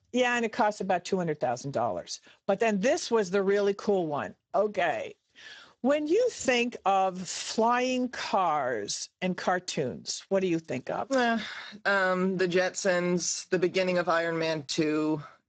Yeah, and it costs about $200,000. But then this was the really cool one. Okay. When you think of flying cars and cartoons, what do you think of? Uh, um, The Jetsons, the beginning of Iron Man 2.